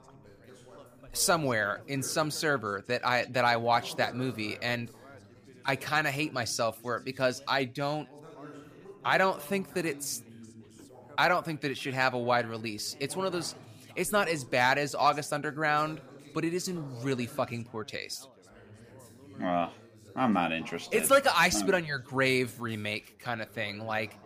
somewhere in some server that I that I watched that movie and I kind of hate myself for it because I don't I don't think that it's I don't think that it should have a wide release. It's one of those it's not as bad as August Underground, but it is in really fucking poor taste. Uh. I'm not interested. It's like an I Spit on Your Grave remake kind of thing. Like,